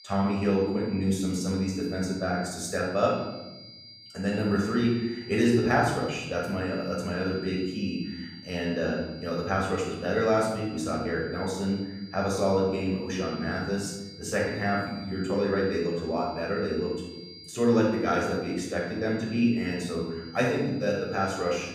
Tommy Hill Quentin Newsom some of these defensive backs to step up and then number three, it is the pass rush. That's my uh, that's my other big key. And, uh, you know, the pass rush was better last week. We saw Garrett Nelson have a solid game, O'Shawn Mathis. The second half, you're totally right, they looked a lot better. They looked sort of like the guys that we expected them to be. And so I think that the pass rush